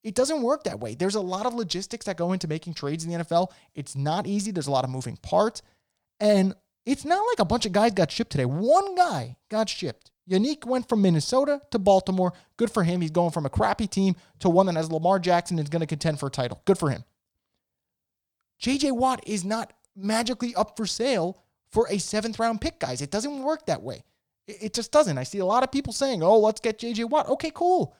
It doesn't work that way. There's a lot of logistics that go into making trades in the NFL. It's not easy, there's a lot of moving parts. And it's not like a bunch of guys got shipped today, one guy got shipped. Yannick went from Minnesota to Baltimore. Good for him. He's going from a crappy team to one that has Lamar Jackson and is going to contend for a title. Good for him. JJ Watt is not magically up for sale for a seventh round pick, guys. It doesn't work that way. It just doesn't. I see a lot of people saying, oh, let's get JJ Watt. Okay, cool.